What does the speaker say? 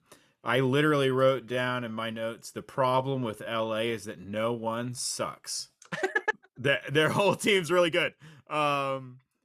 i literally wrote down in my notes the problem with la is that no one sucks their whole team's really good um,